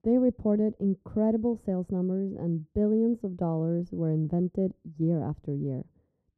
They reported incredible sales numbers, and billions of dollars were invented year after year.